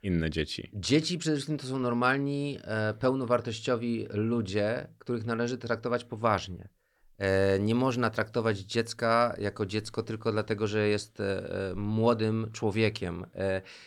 inne dzieci. Dzieci przede wszystkim to są normalni, pełnowartościowi ludzie, których należy traktować poważnie. Nie można traktować dziecka jako dziecko tylko dlatego, że jest młodym człowiekiem.